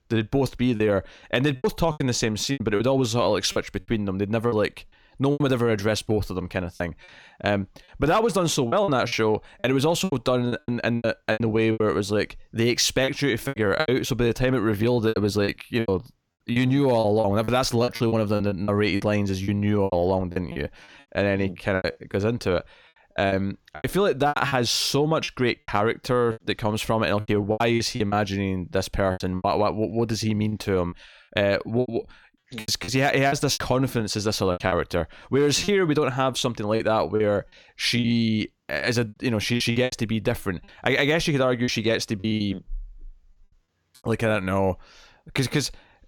they'd both be there and they'd both talk in the same scene but it would always sort of like, switch between them. They'd never like... No one would ever address both of them kind of thing. Um, but that was done so well in that show, and it was also done in, in the in the way where it was like, they expect you to figure it out, so by the time it revealed it, it was like, you know, you knew all along. And that's literally one of the narrated lines is, you knew all along, didn't you? And then he kind of goes into it. Um, I feel like that has so much great character that comes from it. And okay, why is he imagining this person? What what, what does he mean to him? Uh, what... what because he, ha- he has this confidence as this other character whereas here we don't have something like that where she is a you know she, she gets to be different I, I guess you could argue she gets to be like i don't know